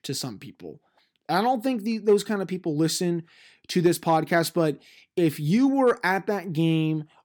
to some people. I don't think the, those kind of people listen to this podcast, but if you were at that game